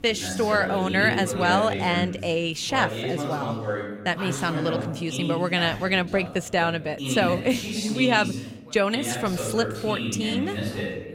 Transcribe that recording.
store owner as well and a chef as well that may sound a little confusing but we're gonna we're gonna break this down a bit so we have jonas from slip 14